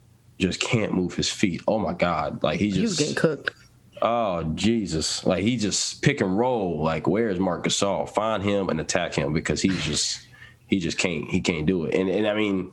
just can't move his feet. Oh my God. Like he, he just was getting cooked. Oh Jesus. Like he just pick and roll. Like where is Marcus all? Find him and attack him because he's just, he just can't, he can't do it. And and I mean,